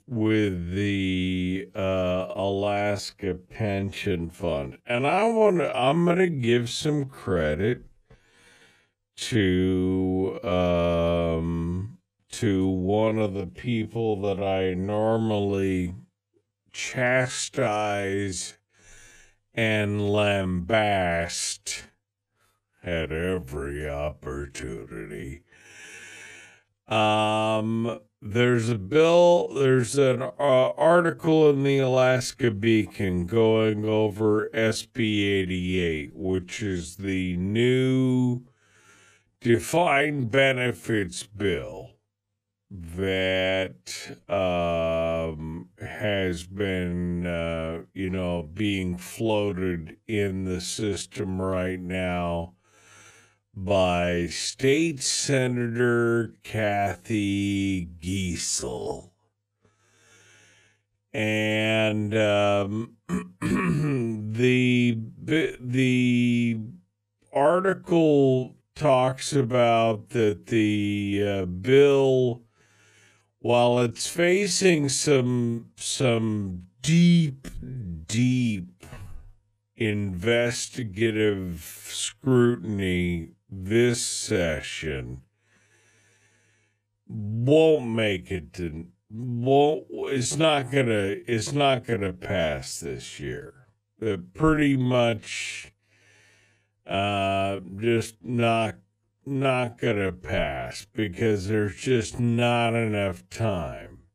with the uh, Alaska Pension Fund, and I want I'm going to give some credit to um, to one of the people that I normally chastise and lambast at every opportunity. Um, there's a bill, there's an article in the Alaska Beacon going over SB88, which is the new defined benefits bill. That um, has been, uh, you know, being floated in the system right now by State Senator Kathy Geisel, and um, the the article talks about that the uh, bill, while it's facing some some deep deep investigative scrutiny this session, won't make it to won't, It's not gonna. It's not gonna pass this year. That pretty much uh, just not not going to pass because there's just not enough time.